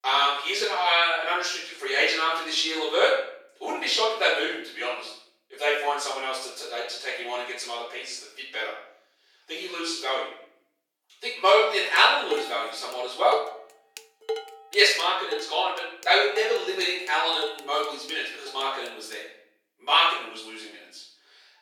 Um, he is an, uh, an unrestricted free agent after this year. Levert. I wouldn't be shocked if they move him to be honest. If they find someone else to t- to take him on and get some other pieces that fit better, I think he loses value. I think Mobley and Allen lose value somewhat as well. Yes, Markkinen's gone, but they were never limiting Allen and Mobley's minutes because Markkinen was there. Markinon was losing minutes.